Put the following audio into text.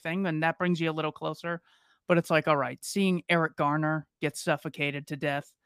And that brings you a little closer. But it's like, all right, seeing Eric Garner get suffocated to death,